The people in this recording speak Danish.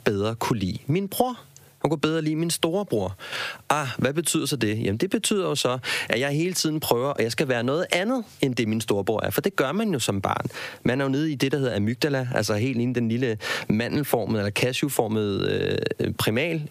bedre kunne lide min bror. Hun kunne bedre lide min storebror. Ah, hvad betyder så det? Jamen, det betyder jo så, at jeg hele tiden prøver, at jeg skal være noget andet, end det min storebror er, for det gør man jo som barn. Man er jo nede i det, der hedder amygdala, altså helt inden den lille mandelformede eller cashewformede formede øh,